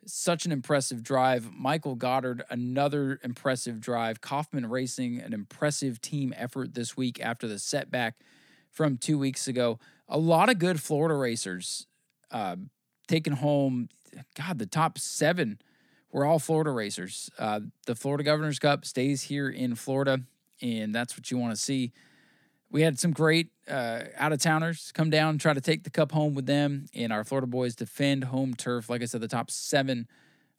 such an impressive drive, Michael Goddard. Another impressive drive, Kaufman Racing. An impressive team effort this week after the setback from two weeks ago. A lot of good Florida racers uh, taking home. God, the top seven were all Florida racers. Uh, the Florida Governor's Cup stays here in Florida, and that's what you want to see. We had some great uh, out of towners come down and try to take the cup home with them. And our Florida boys defend home turf. Like I said, the top seven